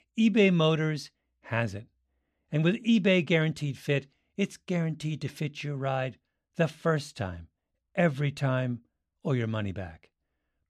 eBay Motors has it. And with eBay Guaranteed Fit, it's guaranteed to fit your ride the first time, every time, or your money back.